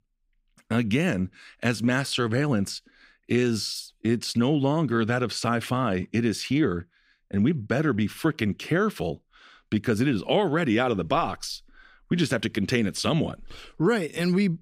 again as mass surveillance is it's no longer that of sci-fi it is here and we better be freaking careful because it is already out of the box we just have to contain it somewhat right and we